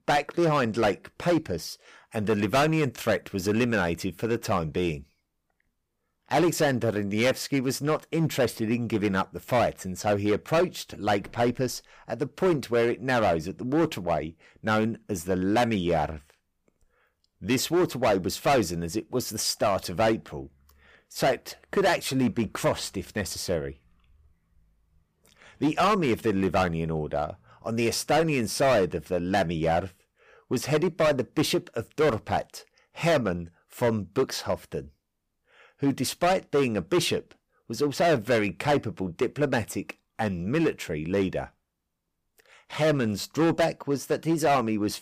back behind Lake Papus and the Livonian threat was eliminated for the time being. Alexander Nevsky was not interested in giving up the fight and so he approached Lake Papus at the point where it narrows at the waterway known as the Lamijar. This waterway was frozen as it was the start of April, so it could actually be crossed if necessary. The army of the Livonian Order on the Estonian side of the Lamijarv was headed by the Bishop of Dorpat, Hermann von Buxhoften, who despite being a bishop, was also a very capable diplomatic and military leader. Hermann's drawback was that his army was